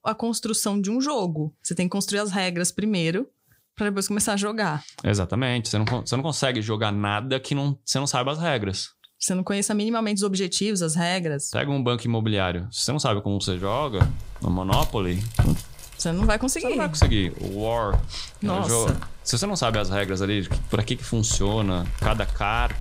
a construção de um jogo. Você tem que construir as regras primeiro, pra depois começar a jogar. Exatamente. Você não, você não consegue jogar nada que não, você não saiba as regras. Você não conheça minimamente os objetivos, as regras. Pega um banco imobiliário. Se você não sabe como você joga, no Monopoly... Você não vai conseguir. Você não vai conseguir. War. Nossa... Se você não sabe as regras ali, para que, que funciona cada